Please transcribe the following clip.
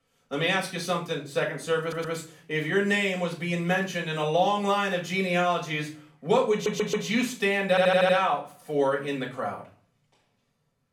Let me ask you something, second service. If your name was being mentioned in a long line of genealogies, what would you stand out for in the crowd?